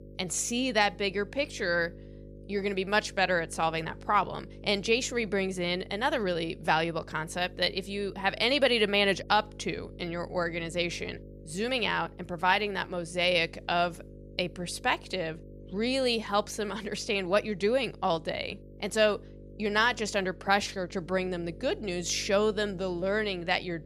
and see that bigger picture you're going to be much better at solving that problem and Jay Shree brings in another really valuable concept that if you have anybody to manage up to in your organization zooming out and providing that mosaic of a perspective really helps them understand what you're doing all day and so you're not just under pressure to bring them the good news, show them the learning that you're